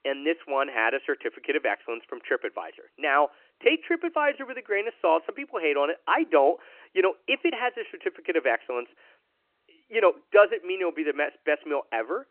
and this one had a certificate of excellence from tripadvisor now take tripadvisor with a grain of salt some people hate on it i don't you know if it has a certificate of excellence you know does it mean it'll be the best meal ever